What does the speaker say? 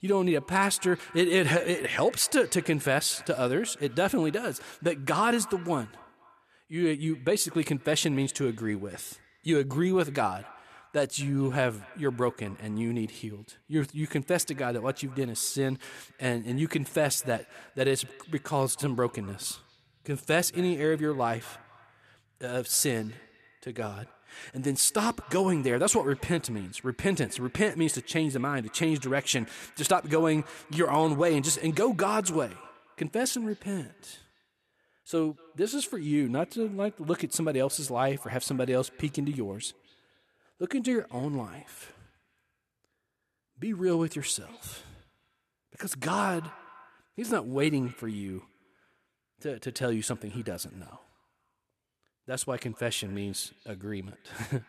You don't need a pastor. It it, it helps to, to confess to others. It definitely does. That God is the one. You, you Basically, confession means to agree with. You agree with God that you have you're broken and you need healed. You're, you confess to God that what you've done is sin and and you confess that that it's because of brokenness. Confess any area of your life of sin to god and then stop going there that's what repent means repentance repent means to change the mind to change direction to stop going your own way and just and go god's way confess and repent so this is for you not to like look at somebody else's life or have somebody else peek into yours look into your own life be real with yourself because god he's not waiting for you to, to tell you something he doesn't know that's why confession means agreement